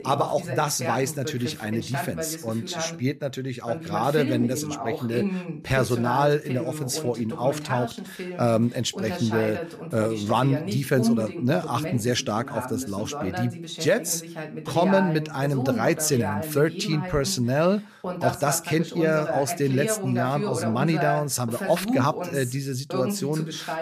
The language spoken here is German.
Aber auch das weiß natürlich eine Defense und spielt natürlich auch gerade, wenn das entsprechende Personal in der Offense vor ihnen auftaucht, ähm, entsprechende äh, Run Defense oder ne, achten sehr stark auf das Laufspiel. Die Jets kommen mit einem 13, einem 13 Personal, auch das kennt ihr aus den letzten Jahren aus Money Downs das haben wir oft gehabt äh, diese Situation.